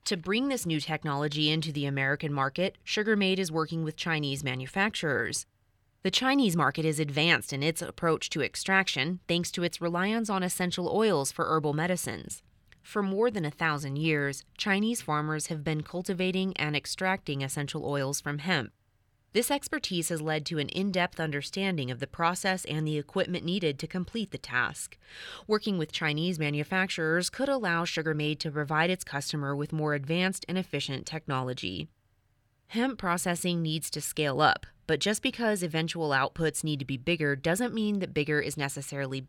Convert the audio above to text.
To bring this new technology into the American market, SugarMade is working with Chinese manufacturers. The Chinese market is advanced in its approach to extraction thanks to its reliance on essential oils for herbal medicines. For more than a thousand years, Chinese farmers have been cultivating and extracting essential oils from hemp. This expertise has led to an in depth understanding of the process and the equipment needed to complete the task. Working with Chinese manufacturers could allow SugarMade to provide its customer with more advanced and efficient technology. Hemp processing needs to scale up, but just because eventual outputs need to be bigger doesn't mean that bigger is necessarily